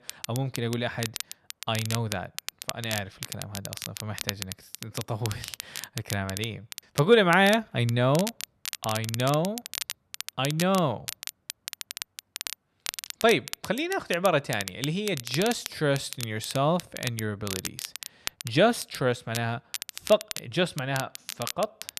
او ممكن اقول لاحد اي نو ذات فانا اعرف الكلام هذا اصلا فما احتاج انك تطول الكلام علي فقولي معايا اي نو اي نو اي نو طيب خلينا ناخذ عباره ثانيه اللي هي just trust in yourself and your abilities just trust معناها فقط just معناها فقط